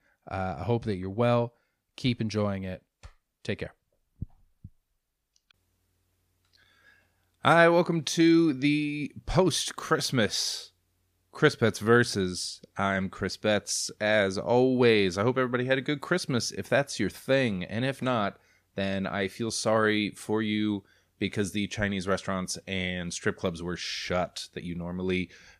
I hope that you're well keep enjoying it take care. Hi, welcome to the post Christmas Chris Betts versus I'm Chris Betts. As always, I hope everybody had a good Christmas if that's your thing. And if not, then I feel sorry for you because the Chinese restaurants and strip clubs were shut that you normally